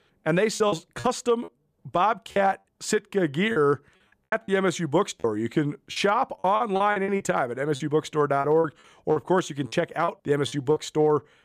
and they sell custom Bobcat Sitka gear at the MSU Bookstore. You can shop online anytime at MSUBookstore.org, or of course, you can check out the MSU Bookstore.